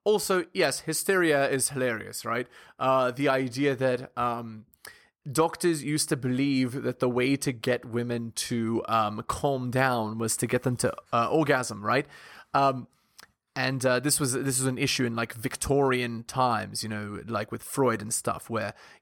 also yes hysteria is hilarious, right? Uh the idea that um doctors used to believe that the way to get women to um calm down was to get them to uh, orgasm, right? Um and uh, this was this was an issue in like Victorian times, you know, like with Freud and stuff, where